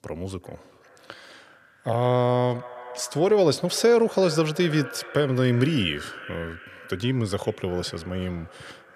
про музику. А, створювалось, ну, все рухалось завжди від певної мрії. Тоді ми захоплювалися з моїм.